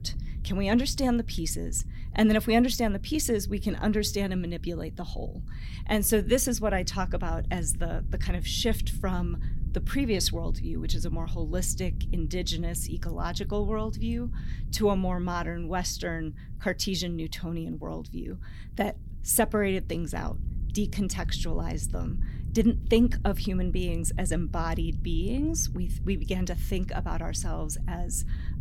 Can we understand the pieces? And then if we understand the pieces, we can understand and manipulate the whole. And so this is what I talk about as the, the kind of shift from the previous worldview, which is a more holistic, indigenous, ecological worldview, to a more modern, Western, Cartesian, Newtonian worldview that separated things out. Decontextualized them, didn't think of human beings as embodied beings. We, th- we began to think about ourselves as